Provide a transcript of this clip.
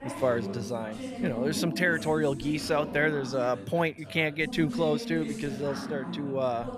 as far as design. You know, there's some territorial geese out there. There's a point you can't get too close to because they'll start to uh,